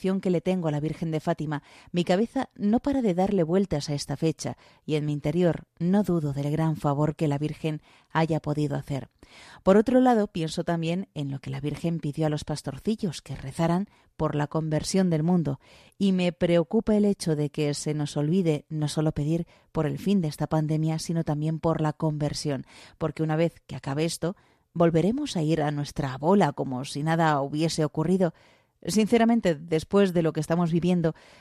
que le tengo a la Virgen de Fátima, mi cabeza no para de darle vueltas a esta fecha y en mi interior no dudo del gran favor que la Virgen haya podido hacer. Por otro lado, pienso también en lo que la Virgen pidió a los pastorcillos que rezaran por la conversión del mundo y me preocupa el hecho de que se nos olvide no solo pedir por el fin de esta pandemia sino también por la conversión porque una vez que acabe esto, volveremos a ir a nuestra bola como si nada hubiese ocurrido. Sinceramente, después de lo que estamos viviendo,